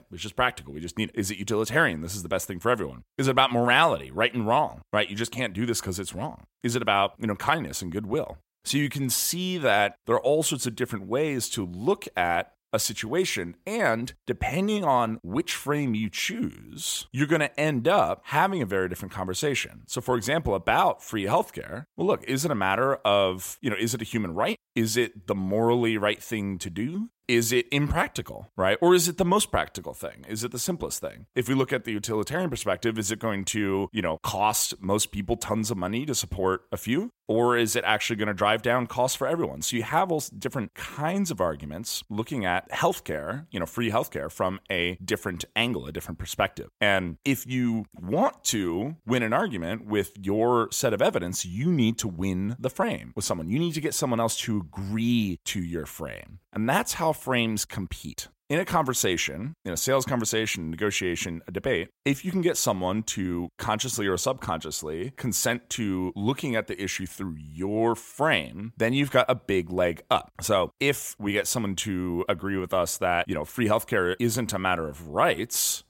which is practical. We just need, it. is it utilitarian? This is the best thing for everyone. Is it about morality, right and wrong, right? You just can't do this because it's wrong. Is it about, you know, kindness and goodwill? So you can see that there are all sorts of different ways to look at. A situation. And depending on which frame you choose, you're going to end up having a very different conversation. So, for example, about free healthcare, well, look, is it a matter of, you know, is it a human right? Is it the morally right thing to do? is it impractical, right? Or is it the most practical thing? Is it the simplest thing? If we look at the utilitarian perspective, is it going to, you know, cost most people tons of money to support a few? Or is it actually going to drive down costs for everyone? So you have all different kinds of arguments looking at healthcare, you know, free healthcare from a different angle, a different perspective. And if you want to win an argument with your set of evidence, you need to win the frame. With someone, you need to get someone else to agree to your frame. And that's how frames compete. In a conversation, in a sales conversation, negotiation, a debate, if you can get someone to consciously or subconsciously consent to looking at the issue through your frame, then you've got a big leg up. So, if we get someone to agree with us that you know free healthcare isn't a matter of rights,